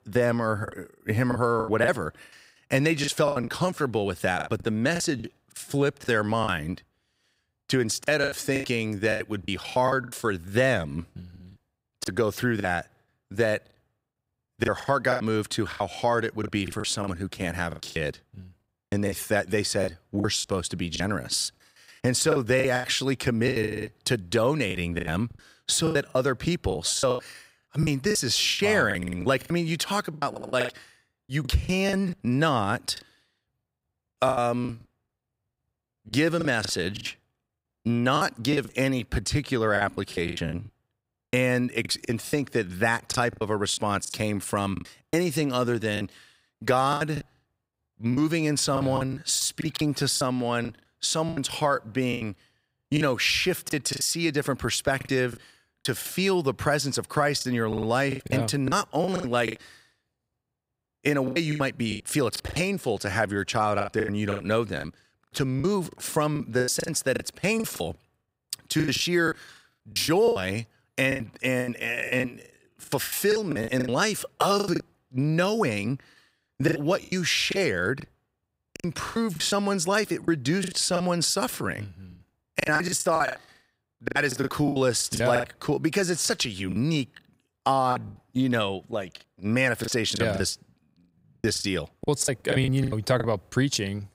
them or her, him or her or whatever and they just felt uncomfortable with that but the message flipped their mind to instead of thinking that it would be hard for them mm-hmm. to go through that that their heart got moved to how hard it would be for someone who can't have a kid mm. and they, th- they said we're supposed to be generous and so they actually committed to donating them so that other people, so I mean, this is sharing. Wow. Like, I mean, you talk about like, you can not um, give a message, not give any particular application and, and think that that type of a response came from anything other than God moving in someone, speaking to someone someone's heart being, you know, shifted to see a different perspective, to feel the presence of Christ in your life. And to not only like in a way you might be feel it's painful to have your child out there and you don't know them, but to move from the sense that it's painful to the sheer joy and and and fulfillment in life of knowing that what you shared improved someone's life. It reduced someone's suffering. Mm-hmm. And I just thought that is the coolest, yeah. like cool because it's such a unique, odd, you know, like manifestation yeah. of this this deal. Well it's like, I mean, you know, you talk about preaching.